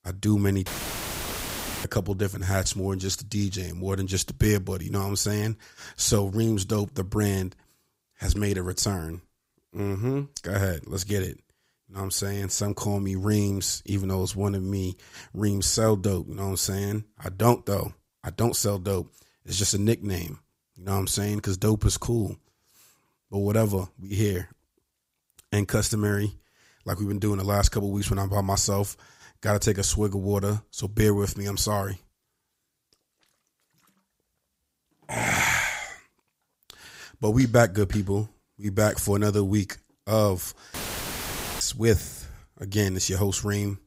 i do many wear a couple different hats more than just a dj more than just a beer buddy you know what i'm saying so ream's dope the brand has made a return Mm-hmm, go ahead, let's get it You know what I'm saying? Some call me Reams Even though it's one of me Reams sell dope, you know what I'm saying? I don't though I don't sell dope It's just a nickname You know what I'm saying? Because dope is cool But whatever, we here And customary Like we've been doing the last couple of weeks When I'm by myself Gotta take a swig of water So bear with me, I'm sorry But we back good people be back for another week of with again. It's your host, Reem.